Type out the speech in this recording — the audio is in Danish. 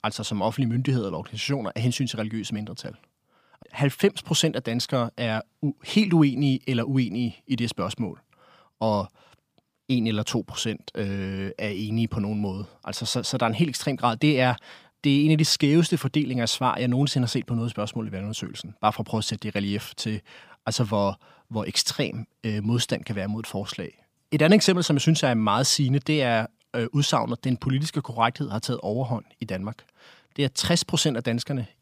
altså som offentlige myndigheder eller organisationer, af hensyn til religiøse mindretal. 90 procent af danskere er u- helt uenige eller uenige i det spørgsmål. Og en eller 2% procent øh, er enige på nogen måde. Altså, så, så, der er en helt ekstrem grad. Det er, det er en af de skæveste fordelinger af svar, jeg nogensinde har set på noget spørgsmål i valgundersøgelsen. Bare for at prøve at sætte det i relief til, altså hvor, hvor ekstrem modstand kan være mod et forslag. Et andet eksempel, som jeg synes er meget sigende, det er øh, udsagnet, at den politiske korrekthed har taget overhånd i Danmark. Det er 60 procent af danskerne